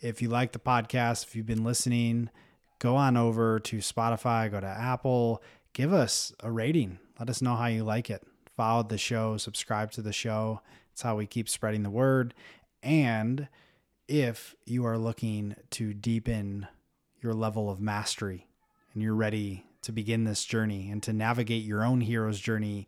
if you like the podcast if you've been listening go on over to spotify go to apple give us a rating let us know how you like it Follow the show, subscribe to the show. It's how we keep spreading the word. And if you are looking to deepen your level of mastery, and you're ready to begin this journey and to navigate your own hero's journey